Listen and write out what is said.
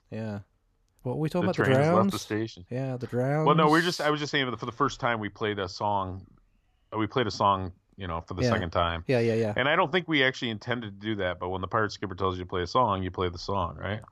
Yeah. What were we talking the about? Train the drown. the station. Yeah, the drown. Well, no, we are just—I was just saying for the first time we played a song. We played a song, you know, for the yeah. second time. Yeah, yeah, yeah. And I don't think we actually intended to do that, but when the pirate skipper tells you to play a song, you play the song, right?